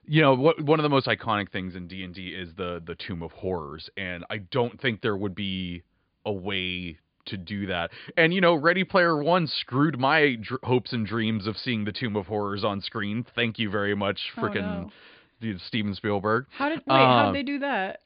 you know, what, one of the most iconic things in D&D is the the Tomb of Horrors and I don't think there would be a way to do that. And you know, Ready Player One screwed my dr- hopes and dreams of seeing the Tomb of Horrors on screen. Thank you very much, oh, freaking no. Steven Spielberg. How did, wait, um, how did they do that?